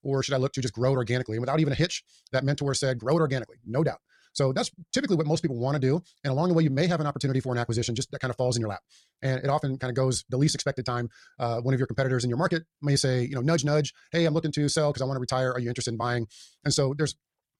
or should I look to just grow it organically? And without even a hitch, that mentor said, grow it organically, no doubt. So that's typically what most people want to do and along the way you may have an opportunity for an acquisition just that kind of falls in your lap and it often kind of goes the least expected time uh, one of your competitors in your market may say you know nudge nudge hey i'm looking to sell because i want to retire are you interested in buying and so there's